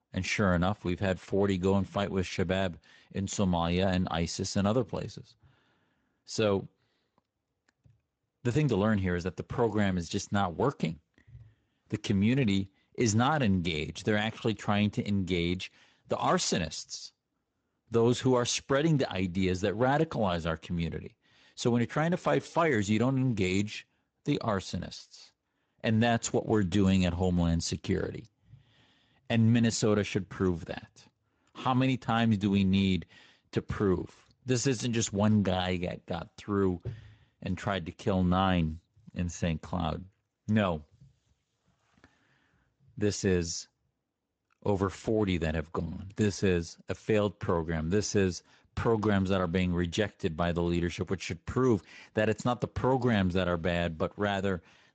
And sure enough, we've had 40 go and fight with Shabab in Somalia and ISIS and other places. So, the thing to learn here is that the program is just not working. The community is not engaged. They're actually trying to engage the arsonists, those who are spreading the ideas that radicalize our community. So, when you're trying to fight fires, you don't engage the arsonists. And that's what we're doing at Homeland Security. And Minnesota should prove that. How many times do we need to prove? This isn't just one guy that got through and tried to kill nine in St. Cloud. No. This is over 40 that have gone. This is a failed program. This is programs that are being rejected by the leadership, which should prove that it's not the programs that are bad, but rather